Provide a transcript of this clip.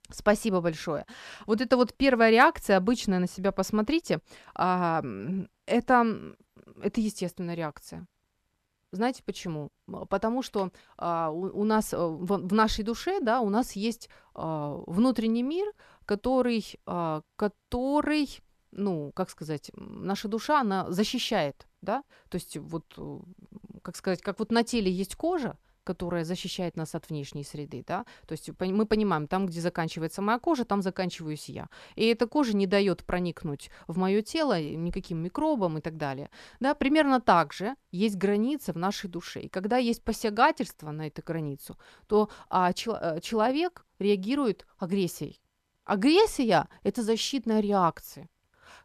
Спасибо большое. Вот это вот первая реакция обычная на себя посмотрите. А, это это естественная реакция. Знаете почему? Потому что а, у, у нас в, в нашей душе, да, у нас есть а, внутренний мир, который, а, который, ну, как сказать, наша душа она защищает, да. То есть вот, как сказать, как вот на теле есть кожа которая защищает нас от внешней среды. Да? То есть мы понимаем, там, где заканчивается моя кожа, там заканчиваюсь я. И эта кожа не дает проникнуть в мое тело никаким микробам и так далее. Да? Примерно так же есть граница в нашей душе. И когда есть посягательство на эту границу, то а, чел- человек реагирует агрессией. Агрессия ⁇ это защитная реакция.